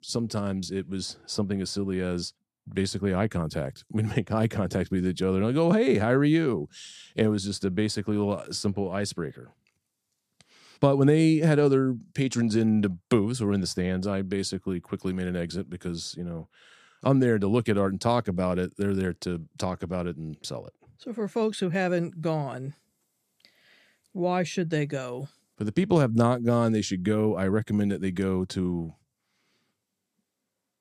Sometimes it was something as silly as basically eye contact. We'd make eye contact with each other and i go, Hey, how are you? And it was just a basically simple icebreaker. But when they had other patrons in the booths or in the stands, I basically quickly made an exit because, you know, I'm there to look at art and talk about it. They're there to talk about it and sell it. So, for folks who haven't gone, why should they go? For the people who have not gone, they should go. I recommend that they go to